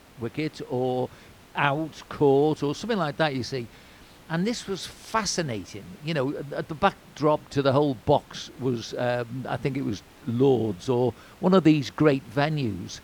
wicket, or. Out, court, or something like that, you see. And this was fascinating. You know, at the backdrop to the whole box was, um, I think it was Lord's or one of these great venues.